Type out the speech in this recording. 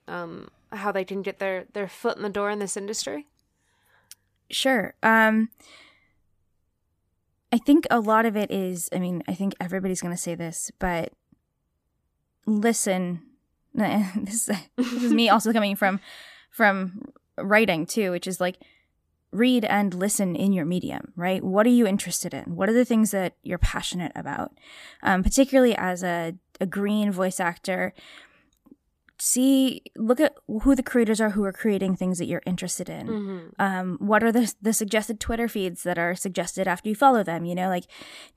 um, how they can get their their foot in the door in this industry? Sure. Um, i think a lot of it is i mean i think everybody's gonna say this but listen this is me also coming from from writing too which is like read and listen in your medium right what are you interested in what are the things that you're passionate about um, particularly as a, a green voice actor See, look at who the creators are who are creating things that you're interested in. Mm-hmm. Um, what are the the suggested Twitter feeds that are suggested after you follow them? you know, like